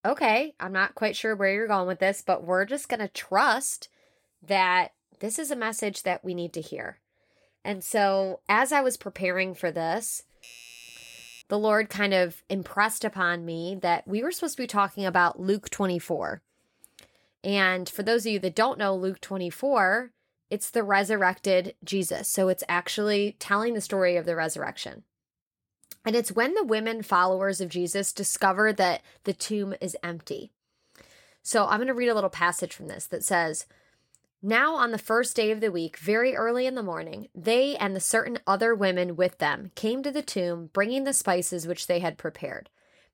okay, I'm not quite sure where you're going with this, but we're just going to trust that this is a message that we need to hear. And so, as I was preparing for this, the Lord kind of impressed upon me that we were supposed to be talking about Luke 24. And for those of you that don't know Luke 24, it's the resurrected Jesus. So it's actually telling the story of the resurrection. And it's when the women followers of Jesus discover that the tomb is empty. So I'm going to read a little passage from this that says, now, on the first day of the week, very early in the morning, they and the certain other women with them came to the tomb, bringing the spices which they had prepared.